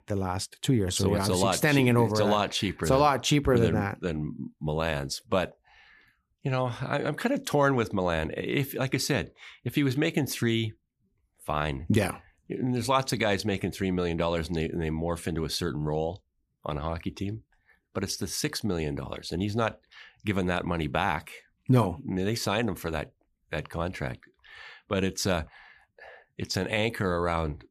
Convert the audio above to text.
the last two years. So, so yeah, it's I'm just extending che- it over. It's that. a lot cheaper. It's a than, lot cheaper than, than, than that than Milan's. But you know, I, I'm kind of torn with Milan. If, like I said, if he was making three, fine. Yeah. And there's lots of guys making three million dollars, and they and they morph into a certain role on a hockey team. But it's the six million dollars, and he's not giving that money back. No, I mean, they signed him for that that contract, but it's a it's an anchor around